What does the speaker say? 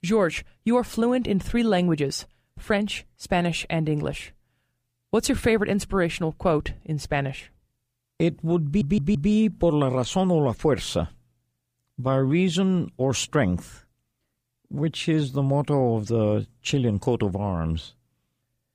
George, you are fluent in three languages French, Spanish, and English. What's your favorite inspirational quote in Spanish? It would be Por la razón o la fuerza, by reason or strength, which is the motto of the Chilean coat of arms.